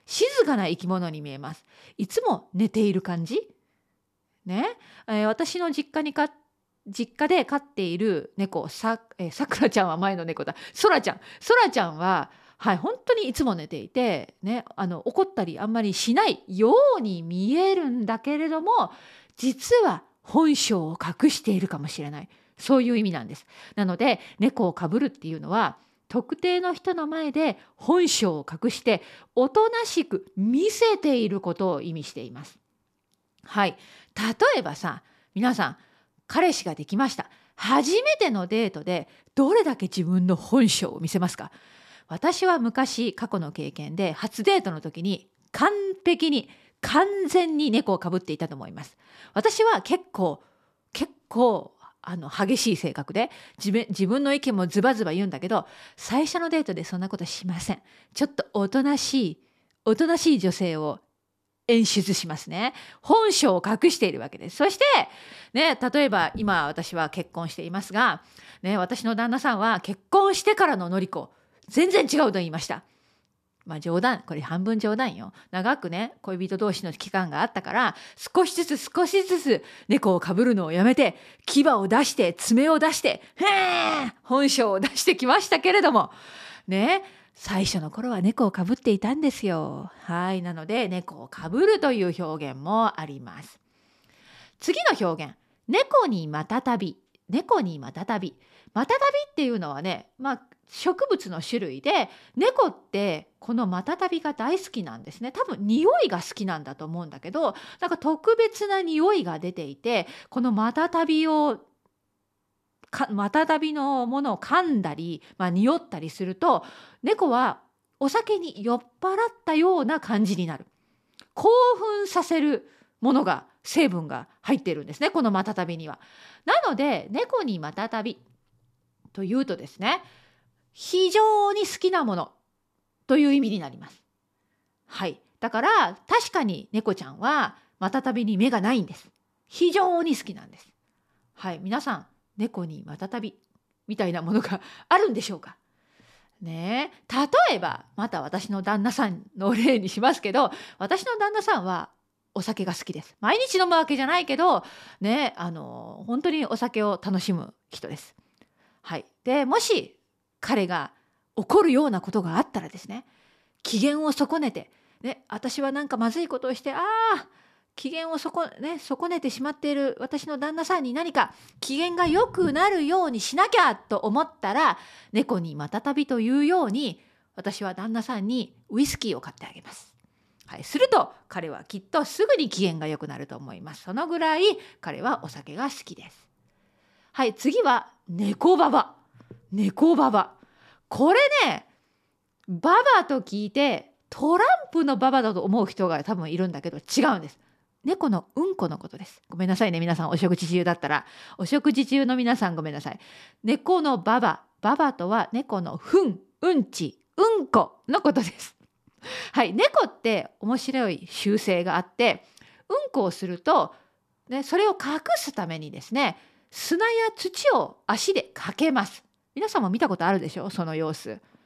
静かな生き物に見えますいつも寝ている感じね、えー、私の実家に買って実家で飼っている猫、さ、え、桜ちゃんは前の猫だ。らちゃん。らちゃんは、はい、本当にいつも寝ていて、ね、あの、怒ったりあんまりしないように見えるんだけれども、実は本性を隠しているかもしれない。そういう意味なんです。なので、猫を被るっていうのは、特定の人の前で本性を隠して、おとなしく見せていることを意味しています。はい。例えばさ、皆さん、彼氏がでできまました初めてののデートでどれだけ自分の本性を見せますか私は昔、過去の経験で、初デートの時に、完璧に、完全に猫を被っていたと思います。私は結構、結構、あの、激しい性格で自、自分の意見もズバズバ言うんだけど、最初のデートでそんなことしません。ちょっと大人しい、大人しい女性を、演出しますね。本性を隠しているわけです。そして、ね、例えば今私は結婚していますが、ね、私の旦那さんは結婚してからのノリコ、全然違うと言いました。まあ冗談、これ半分冗談よ。長くね、恋人同士の期間があったから、少しずつ少しずつ猫を被るのをやめて、牙を出して、爪を出して、本性を出してきましたけれども、ね、最初の頃は猫をかぶっていたんですよ。はい。なので、猫をかぶるという表現もあります。次の表現、猫にまたたび。猫にまたたび。またたびっていうのはね、まあ植物の種類で、猫ってこのまたたびが大好きなんですね。多分、匂いが好きなんだと思うんだけど、なんか特別な匂いが出ていて、このまたたびを、か、またたびのものを噛んだり、まあ、匂ったりすると、猫はお酒に酔っ払ったような感じになる。興奮させるものが、成分が入ってるんですね。このまたたびには。なので、猫にまたたび、というとですね、非常に好きなもの、という意味になります。はい。だから、確かに猫ちゃんは、またたびに目がないんです。非常に好きなんです。はい。皆さん、猫にまたたびみたいなものがあるんでしょうかね例えばまた私の旦那さんの例にしますけど私の旦那さんはお酒が好きです毎日飲むわけじゃないけどねあの本当にお酒を楽しむ人ですはいでもし彼が怒るようなことがあったらですね機嫌を損ねてね私はなんかまずいことをしてああ機嫌を損ね、損ねてしまっている私の旦那さんに何か機嫌が良くなるようにしなきゃと思ったら、猫にまたたびというように、私は旦那さんにウイスキーを買ってあげます。はい。すると、彼はきっとすぐに機嫌が良くなると思います。そのぐらい、彼はお酒が好きです。はい。次は、猫バ,バ猫ババ。これね、ババと聞いて、トランプのババだと思う人が多分いるんだけど、違うんです。猫のうんこのことです。ごめんなさいね、皆さんお食事中だったら。お食事中の皆さんごめんなさい。猫のババ、ババとは猫のフン、うんち、うんこのことです。はい猫って面白い習性があって、うんこをすると、ねそれを隠すためにですね、砂や土を足でかけます。皆さんも見たことあるでしょその様子